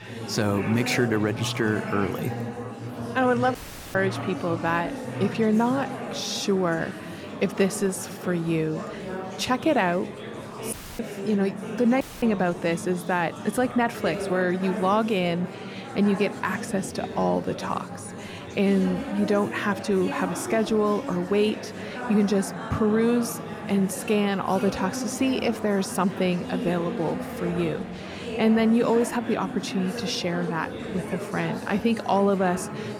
So make sure to register early. I would love encourage people that if you're not sure if this is for you, check it out if you know the nice thing about this is that it's like netflix where you log in and you get access to all the talks and you don't have to have a schedule or wait you can just peruse and scan all the talks to see if there is something available for you and then you always have the opportunity to share that with a friend i think all of us